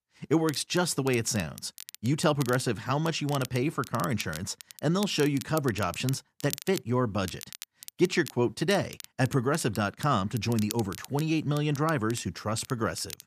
It works just the way it sounds. You tell Progressive how much you want to pay for car insurance, and they'll show you coverage options that fit your budget. Get your quote today at progressive.com to join the over 28 million drivers who trust Progressive.